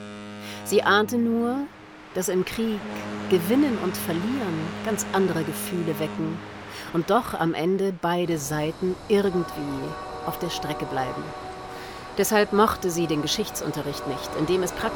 Sie ahnte nur, dass im Krieg Gewinnen und Verlieren ganz andere Gefühle wecken und doch am Ende beide Seiten irgendwie auf der Strecke bleiben. Deshalb mochte sie den Geschichtsunterricht nicht, indem es